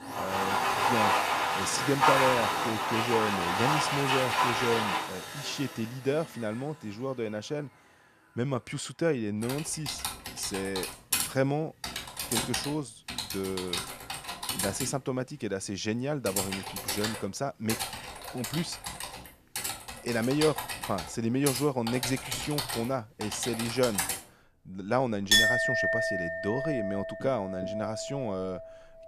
qui vient, euh, Thaler, qui, qui est jeune, euh, Yanis Moser qui est jeune, euh, Ishier, tes leaders finalement, tes joueurs de NHL. Même un Pius Souter, il est 96. C'est vraiment quelque chose de, d'assez symptomatique et d'assez génial d'avoir une équipe jeune comme ça, mais qui en plus est la meilleure. Enfin, c'est les meilleurs joueurs en exécution qu'on a, et c'est les jeunes. Là, on a une génération. Je sais pas si elle est dorée, mais en tout mmh. cas, on a une génération euh,